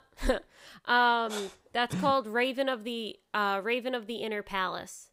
that's called raven of the uh, raven of the inner palace